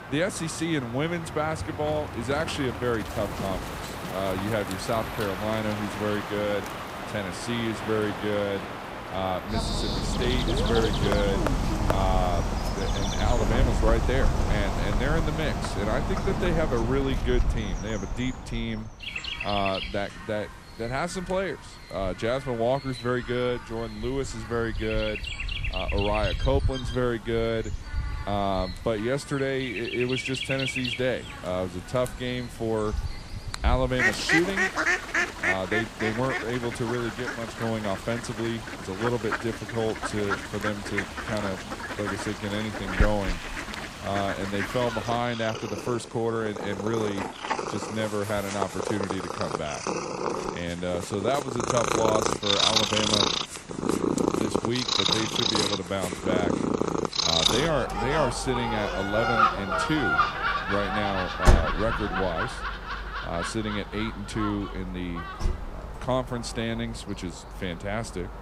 the SEC in women's basketball is actually a very tough conference. Uh, you have your South Carolina who's very good, Tennessee is very good, uh, Mississippi State is very good uh, and Alabama's right there and, and they're in the mix. and I think that they have a really good team. They have a deep team. Uh, that that that has some players. Uh, Jasmine Walker's very good. Jordan Lewis is very good. Ariya uh, Copeland's very good. Uh, but yesterday it, it was just Tennessee's day. Uh, it was a tough game for Alabama shooting. Uh, they they weren't able to really get much going offensively. It was a little bit difficult to for them to kind of like I said get anything going. Uh, and they fell behind after the first quarter and, and really just never had an opportunity to come back and uh, so that was a tough loss for alabama this week but they should be able to bounce back uh, they are they are sitting at 11 and 2 right now uh, record wise uh, sitting at 8 and 2 in the uh, conference standings which is fantastic